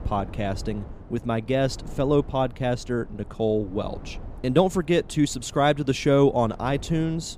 podcasting with my guest, fellow podcaster Nicole Welch. And don't forget to subscribe to the show on iTunes